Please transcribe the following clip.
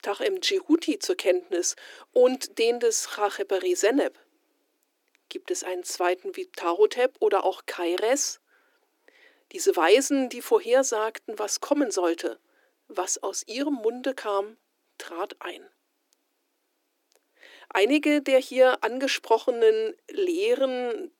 Tachem Djehuti zur Kenntnis und den des Chachepari Seneb. Gibt es einen zweiten wie Tahotep oder auch Kaires? Diese Weisen, die vorhersagten, was kommen sollte, was aus ihrem Munde kam, trat ein. Einige der hier angesprochenen Lehren,